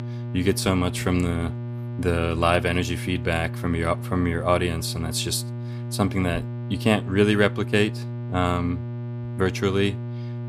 you get so much from the the live energy feedback from your from your audience, and that's just something that you can't really replicate um, virtually.